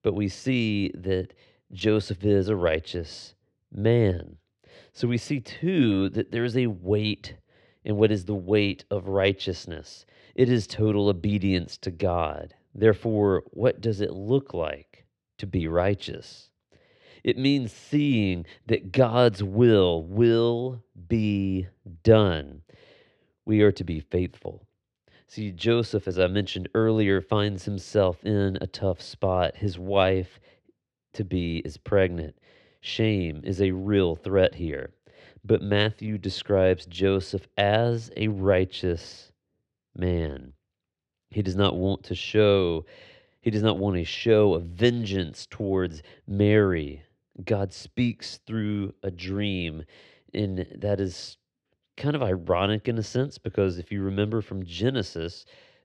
but we see that. Joseph is a righteous man. So we see too that there is a weight, and what is the weight of righteousness? It is total obedience to God. Therefore, what does it look like to be righteous? It means seeing that God's will will be done. We are to be faithful. See, Joseph, as I mentioned earlier, finds himself in a tough spot. His wife, to be is pregnant shame is a real threat here but matthew describes joseph as a righteous man he does not want to show he does not want to show a vengeance towards mary god speaks through a dream and that is kind of ironic in a sense because if you remember from genesis